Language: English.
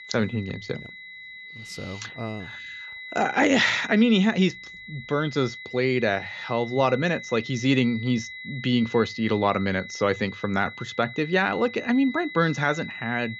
17 games, yeah. So. Uh, I, I mean he ha, he's Burns has played a hell of a lot of minutes. Like he's eating, he's being forced to eat a lot of minutes. So I think from that perspective, yeah. Look, at, I mean Brent Burns hasn't had